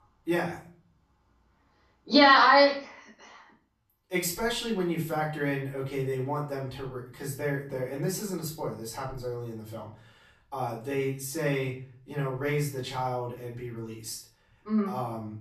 yeah yeah i especially when you factor in okay they want them to re- cuz they're they and this isn't a spoiler this happens early in the film uh they say you know raise the child and be released mm-hmm. um